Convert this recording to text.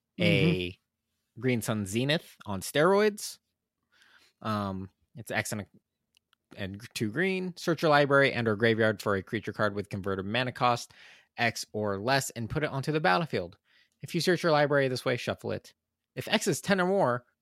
a mm-hmm. green sun zenith on steroids um it's x and, a, and two green search your library and or graveyard for a creature card with converted mana cost x or less and put it onto the battlefield if you search your library this way shuffle it if x is 10 or more